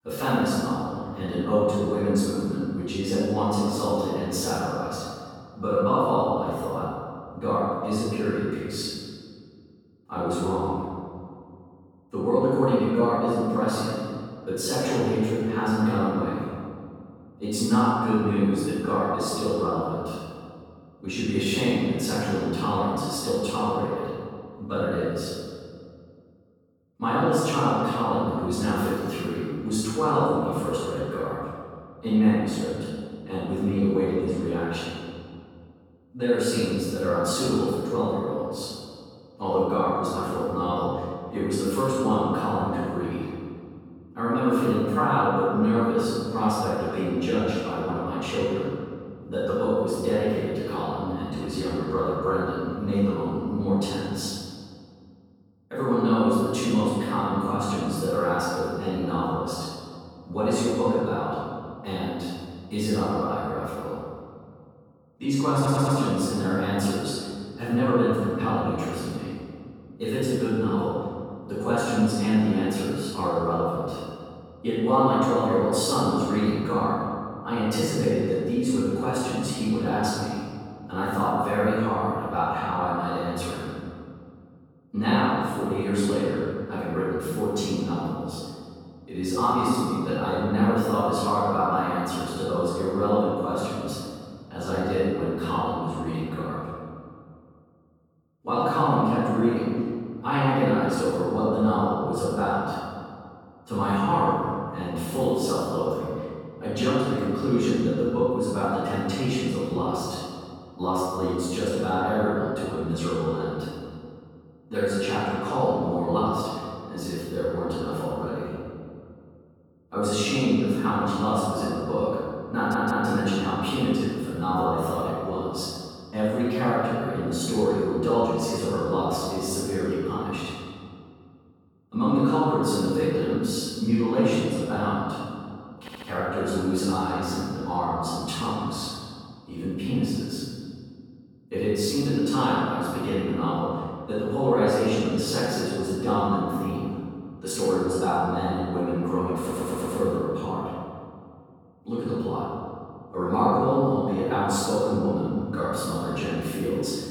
A feminist novel and an ode to the women's movement, which is at once exalted and satirized. But above all, I thought, GARP is a period piece. I was wrong. The world, according to GARP, isn't prescient, but sexual hatred hasn't gone away. It's not good news that GARP is still relevant. We should be ashamed that sexual intolerance is still tolerated, but it is. My eldest child, Colin, who is now 53, was 12 when he first read Garp, in manuscript, and with me awaiting his reaction. There are scenes that are unsuitable for 12 year olds. Although Garp was my fourth novel, it was the first one Colin could read. I remember feeling proud but nervous at the prospect of being judged by one of my children. That the book was dedicated to Colin and to his younger brother, Brendan, made the moment more tense. Everyone knows the two most common questions that are asked of any novelist What is your book about? And is it autobiographical? These questions and their answers have never been of compelling interest to me. If it's a good novel, the questions and the answers are irrelevant. Yet while my 12 year old son was reading Garp, I anticipated that these were the questions he would ask me, and I thought very hard about how I might answer him. Now, 40 years later, having written 14 novels, it is obvious to me that I have never thought as hard about my answers to those irrelevant questions as I did when Colin was reading Garp. While Colin kept reading, I agonized over what the novel was about. To my horror, and full of self loathing, I jumped to the conclusion that the book was about the temptations of lust. Lust leads just about everyone to a miserable end. There is a chapter called More Lust, as if there weren't enough already. I was ashamed of how much lust was in the book, not to mention how punitive a novel I thought it was. Every character in the story who indulges his or her lust is severely punished. Among the culprits and the victims, mutilations abound. Characters lose eyes and arms and tongues, even penises. It had seemed at the time when I was beginning the novel, that the polarization of the sexes was a dominant theme. The story was about men and women growing further apart. Look at the plot. A remarkable, albeit outspoken woman, Garp's mother, Jenny Fields,